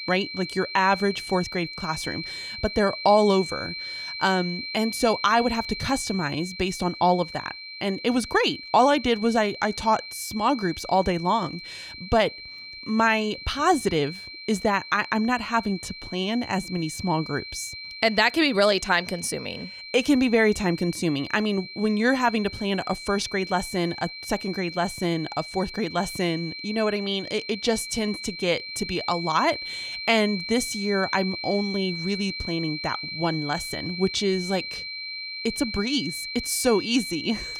right? Like your average fourth grade classroom, but they're all over. Um, and so I would have to customize based on all of that. And it was great. All I did was I, I taught small groups all day long. But my positive is that I, I'm not having to plan as many small groups. And that can be really time consuming. It can be very time consuming. I mean, when you're having to plan a first grade lesson, a second grade lesson, a fourth grade lesson, you know what I mean? It, it just tends to get to be a lot. And this year, I'm only really planning that one lesson, which is like, it's a breeze. It's so easy.